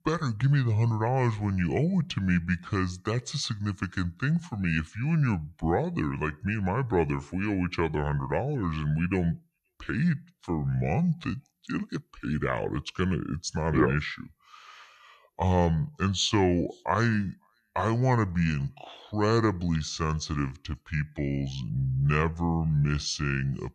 better give me the hundred dollars when you owe it to me, because that's a significant thing for me. If you and your brother, like me and my brother, if we owe each other hundred dollars and we don't pay it for a month, it, it'll get paid out. It's gonna, it's not yeah. an issue." Um And so I. I want to be incredibly sensitive to people's never missing a